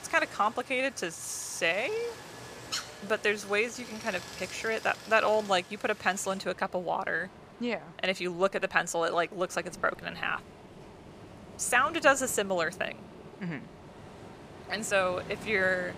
kind of complicated to say but there's ways you can kind of picture it that that old like you put a pencil into a cup of water yeah and if you look at the pencil it like looks like it's broken in half sound does a similar thing mm-hmm. and so if you're